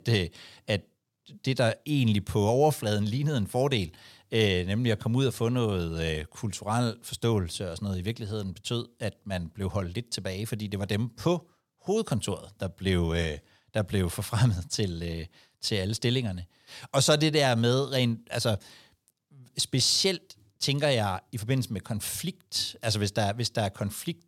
øh, at det der egentlig på overfladen lignede en fordel, øh, nemlig at komme ud og få noget øh, kulturel forståelse, og sådan noget i virkeligheden betød, at man blev holdt lidt tilbage, fordi det var dem på hovedkontoret, der blev øh, der blev forfremmet til øh, til alle stillingerne. Og så det der med rent altså, specielt, tænker jeg, i forbindelse med konflikt, altså hvis der, er, hvis der er